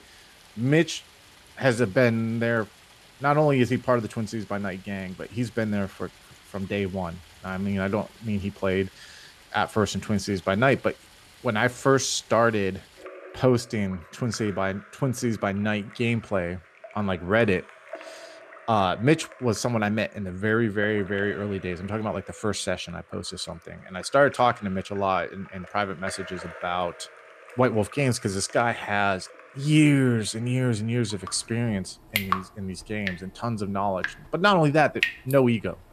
Mitch has been there. Not only is he part of the Twin Cities by Night gang, but he's been there for, for from day one. I mean, I don't mean he played at first in Twin Cities by Night, but when I first started posting Twin Cities by Twin Cities by Night gameplay on like Reddit. Uh, Mitch was someone I met in the very, very, very early days. I'm talking about like the first session I posted something, and I started talking to Mitch a lot in, in private messages about White Wolf games because this guy has years and years and years of experience in these in these games and tons of knowledge. But not only that, that no ego.